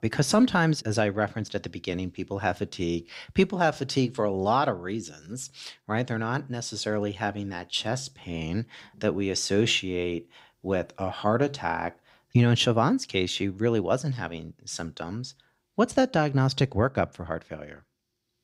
Because sometimes, as I referenced at the beginning, people have fatigue. People have fatigue for a lot of reasons, right? They're not necessarily having that chest pain that we associate with a heart attack. You know, in Siobhan's case, she really wasn't having symptoms. What's that diagnostic workup for heart failure?